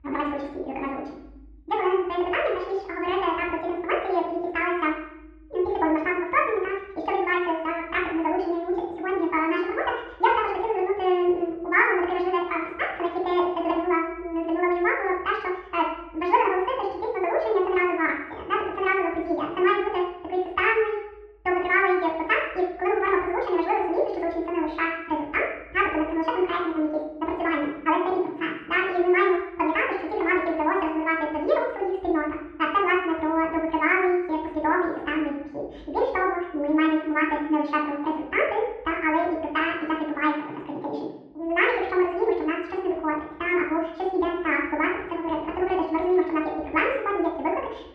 громадської участі і зокрема залучень? Лена, за твоє запитання. Перш ніж говорити та про ці трансформації, які сталися Після повномасштабного вторгнення, та, і що відбувається з за практиками залучення і участі сьогодні в наших громадах, я би також хотіла звернути увагу на такий важливий аспект, на який ти звернула, звернула мою увагу. Те, що важливо наголосити, що дійсно залучення це неразова акція, та, тобто це неразова подія. Це має бути такий системний, довготривалий процес. і коли ми говоримо про залучення, важливо розуміти, що залучення це не лише результат, та да? тобто це не лише конкретні там якісь напрацювання, але це і процес, да і ми маємо пам'ятати, що ті громади, яким вдалося розбудувати довіру в своїх спільнотах, це власне про довготривалий послідовний і системний підхід. І Більш того, ми маємо інформувати не лише про результати. Та, але і про те, як відбувається процес прийняття рішень. навіть якщо ми розуміємо, що в нас щось не доходить там або щось йде не так, то варто про це говорити. Варто говорити, що ми розуміємо, що в нас є такі проблеми сьогодні, є такі виклики,